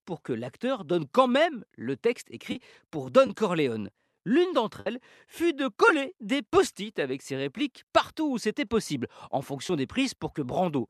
pour que l'acteur donne quand même le texte écrit pour Don Corleone. L'une d'entre elles fut de coller des post-it avec ses répliques partout où c'était possible, en fonction des prises pour que Brando